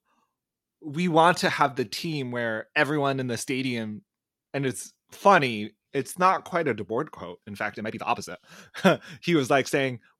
"We want to have the team where everyone in the stadium." And it's funny. It's not quite a debord quote. In fact, it might be the opposite. he was like saying,